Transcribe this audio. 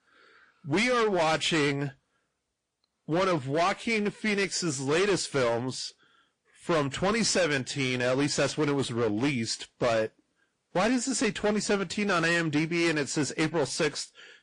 We are watching one of Joaquin Phoenix's latest films from 2017, at least that's when it was released, but why does it say 2017 on IMDb and it says April 6th?